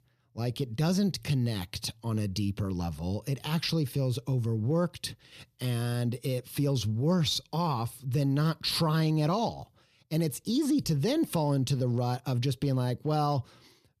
Like it doesn't connect on a deeper level. It actually feels overworked and it feels worse off than not trying at all. And it's easy to then fall into the rut of just being like, well,